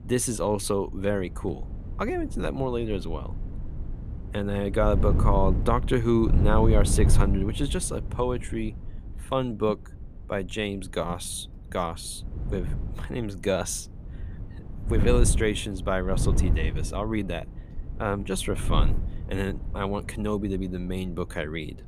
This is also very cool. I'll get into that more later as well. And I got a book called Doctor Who. Now we are six hundred, which is just a poetry fun book by James Goss. Goss, with my name's Gus, with illustrations by Russell T. Davis. I'll read that um, just for fun. And then I want Kenobi to be the main book I read.